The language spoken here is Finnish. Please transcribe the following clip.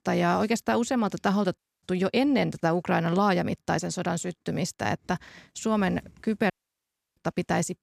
ja oikeastaan useammalta taholta todettu jo ennen tätä Ukrainan laajamittaisen sodan syttymistä, että Suomen kyberturvallisuutta pitäisi